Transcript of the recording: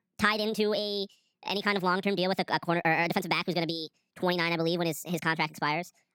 tied into a any kind of long-term deal with a, a corner or, or a defensive back who's going to be 29 i believe when his his contract expires um,